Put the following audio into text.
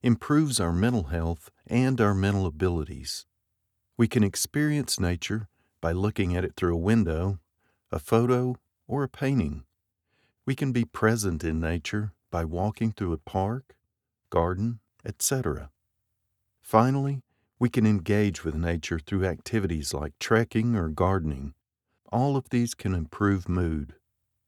improves our mental health and our mental abilities. We can experience nature by looking at it through a window, a photo, or a painting. We can be present in nature by walking through a park, garden, etc. Finally, we can engage with nature through activities like trekking or gardening. All of these can improve mood.